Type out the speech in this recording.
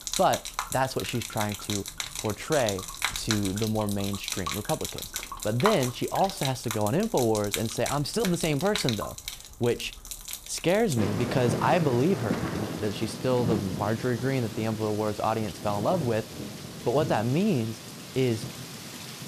but that's what she's trying to portray to the more mainstream republicans. But then she also has to go on InfoWars and say I'm still the same person though, which scares me because I believe her that she's still the Marjorie Green that the InfoWars audience fell in love with. But what that means is